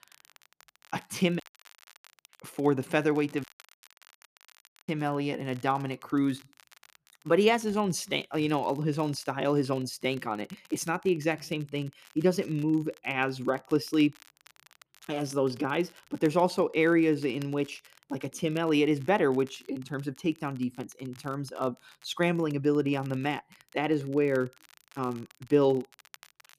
a tim for the featherweight division tim Elliott and a dominic cruz but he has his own st- you know his own style his own stank on it it's not the exact same thing he doesn't move as recklessly as those guys but there's also areas in which like a Tim Elliott is better which in terms of takedown defense in terms of scrambling ability on the mat that is where um Bill